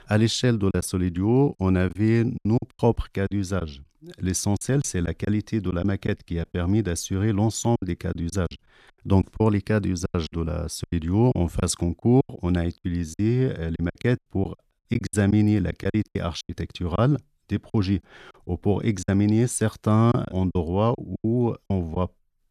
À l'échelle de la Solidio, on avait nos propres cas d'usage. L'essentiel, c'est la qualité de la maquette qui a permis d'assurer l'ensemble des cas d'usage. Donc pour les cas d'usage de la Solidio en phase concours, on a utilisé les maquettes pour examiner la qualité architecturale des projets ou pour examiner certains endroits où on ne voit